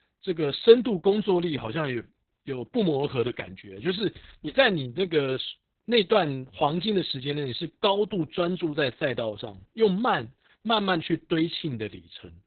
这个深度工作力好像也有有不谋而合的感觉，就是你在你那个。那段黄金的时间呢？你是高度专注在赛道上，用慢慢慢去堆砌你的里程